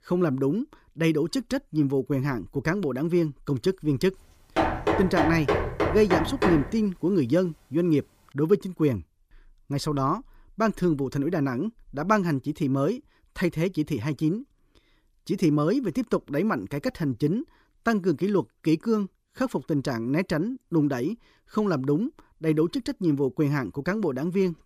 không làm đúng, đầy đủ chức trách nhiệm vụ quyền hạn của cán bộ đảng viên, công chức viên chức. Tình trạng này gây giảm sút niềm tin của người dân, doanh nghiệp đối với chính quyền, ngay sau đó, Ban Thường vụ Thành ủy Đà Nẵng đã ban hành chỉ thị mới thay thế chỉ thị 29. Chỉ thị mới về tiếp tục đẩy mạnh cải cách hành chính, tăng cường kỷ luật, kỷ cương, khắc phục tình trạng né tránh, đùn đẩy, không làm đúng, đầy đủ chức trách nhiệm vụ quyền hạn của cán bộ đảng viên,